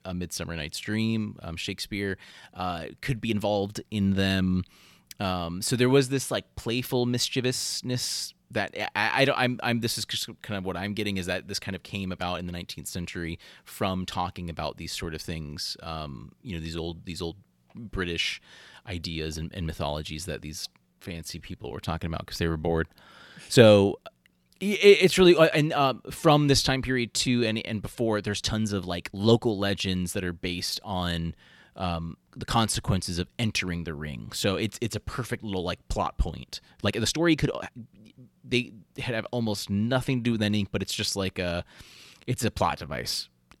A Midsummer Night's Dream, um, Shakespeare, uh, could be involved in them. Um, so there was this like playful mischievousness that I, I don't. I'm, I'm. This is just kind of what I'm getting is that this kind of came about in the 19th century from talking about these sort of things. Um, you know, these old these old British ideas and, and mythologies that these fancy people were talking about because they were bored. So. It's really and uh, from this time period to any and before, there's tons of like local legends that are based on um, the consequences of entering the ring. so it's it's a perfect little like plot point. like the story could they have almost nothing to do with anything but it's just like a it's a plot device.